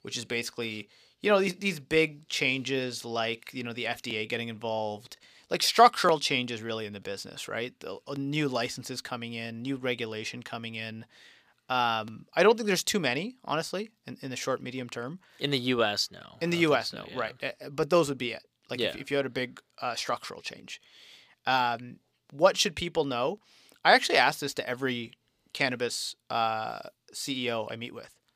which is basically, you know these these big changes like you know, the FDA getting involved, like structural changes really in the business, right? The, uh, new licenses coming in, new regulation coming in. Um, I don't think there's too many, honestly, in in the short, medium term. in the US, no. in the I US, no, right. Yeah. But those would be it. Like yeah. if, if you had a big uh, structural change. Um what should people know? I actually ask this to every cannabis uh, CEO I meet with.